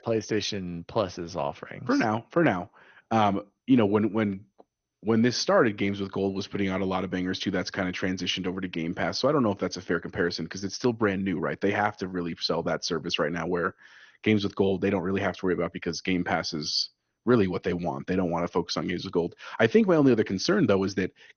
PlayStation Plus's offerings. For now, for now. Um you know when when when this started games with gold was putting out a lot of bangers too that's kind of transitioned over to Game Pass. So I don't know if that's a fair comparison because it's still brand new, right? They have to really sell that service right now where Games with Gold, they don't really have to worry about because Game Pass is really what they want they don't want to focus on musical gold i think my only other concern though is that